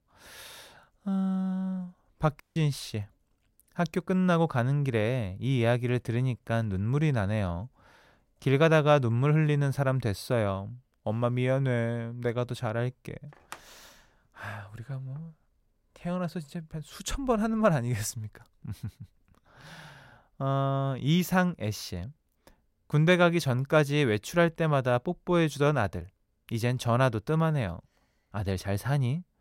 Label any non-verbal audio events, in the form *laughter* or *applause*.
아, 박효진씨. 학교 끝나고 가는 길에 이 이야기를 들으니까 눈물이 나네요. 길 가다가 눈물 흘리는 사람 됐어요. 엄마 미안해. 내가 더 잘할게. 아, 우리가 뭐, 태어나서 진짜 수천번 하는 말 아니겠습니까? *laughs* 어, 이상 애 m 군대 가기 전까지 외출할 때마다 뽀뽀해 주던 아들. 이젠 전화도 뜸하네요. 아들 잘 사니?